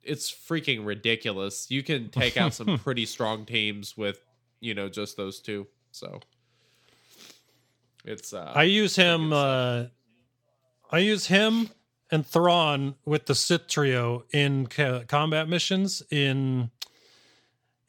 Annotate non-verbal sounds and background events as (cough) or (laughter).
it's freaking ridiculous. You can take (laughs) out some pretty strong teams with, you know, just those two. So it's uh I use him uh I use him. And Thrawn with the Sith Trio in co- combat missions in,